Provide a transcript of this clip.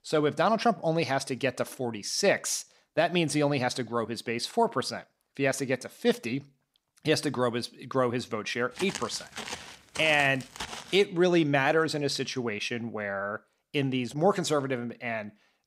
So if Donald Trump only has to get to 46, that means he only has to grow his base 4%. If he has to get to 50, he has to grow his grow his vote share eight percent. And it really matters in a situation where in these more conservative and